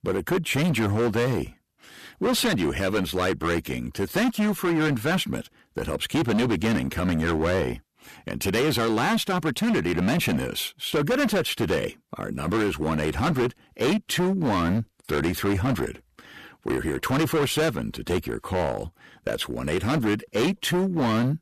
but it could change your whole day. We'll send you Heaven's Light Breaking to thank you for your investment that helps keep a new beginning coming your way. And today is our last opportunity to mention this. So get in touch today. Our number is 1 800 821 3300. We're here 24 7 to take your call. That's 1 800